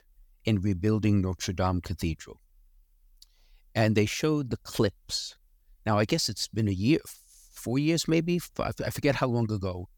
In rebuilding notre dame cathedral and they showed the clips now i guess it's been a year four years maybe five, i forget how long ago